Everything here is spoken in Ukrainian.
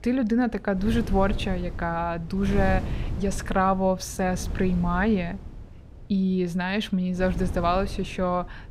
ти людина така дуже творча, яка дуже яскраво все сприймає. І знаєш, мені завжди здавалося, що